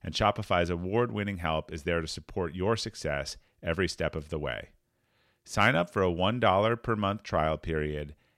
and Shopify's award-winning help is there to support your success every step of the way. Sign up for a $1 per month trial period